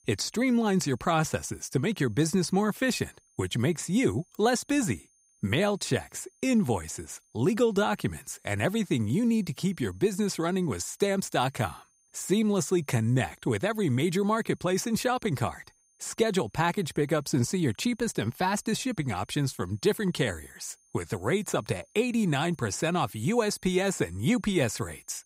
It streamlines your processes to make your business more efficient, which makes you less busy. Mail checks, invoices, legal documents, and everything you need to keep your business running with Stamps.com seamlessly connect with every major marketplace and shopping cart. Schedule package pickups and see your cheapest and fastest shipping options from different carriers. With rates up to 89% off USPS and UPS rates.